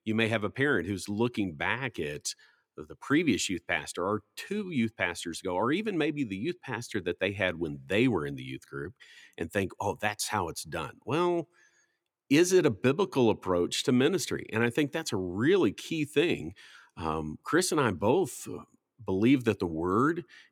you may have a parent who's looking back at the previous youth pastor or two youth pastors go or even maybe the youth pastor that they had when they were in the youth group and think oh that's how it's done well is it a biblical approach to ministry and i think that's a really key thing um, chris and i both believe that the word